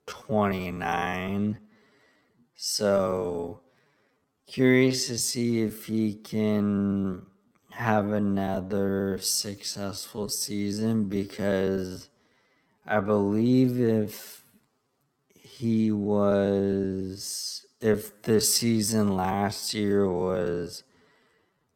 29 so curious to see if he can have another successful season because i believe if he was if the season last year was